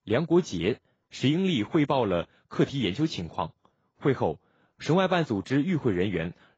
梁国杰、石英丽汇报了课题研究情况。会后，省外办组织与会人员